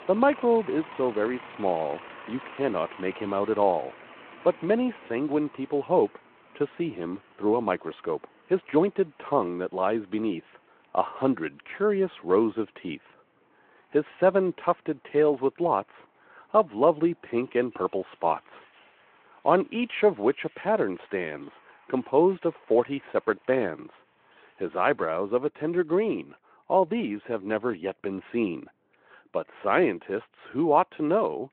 The microbe is so very small you cannot make him out at all, But many sanguine people hope to see him through a microscope. His jointed tongue that lies beneath a hundred curious rows of teeth, His seven tufted tails with lots of lovely pink and purple spots. On each of which a pattern stands, composed of forty separate bands. His eyebrows of a tender green, all these have never yet been seen. But scientists who ought to know